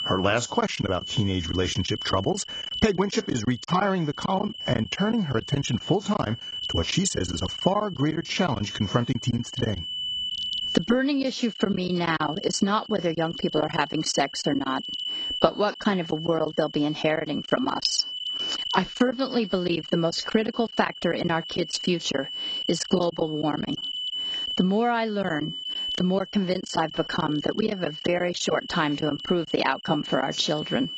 her last question about teenage relationship troubles, Peg Winship is retiring the column and turning her attention full-time to what she says is a far greater challenge confronting teens today. The burning issue for me now is not whether young people are having sex or not, but what kind of a world they'll be inheriting from us. I fervently believe the most critical factor in our kids' future is global warming. The more I learn, the more convinced I've become that we have a very short time to improve the outcome for our children.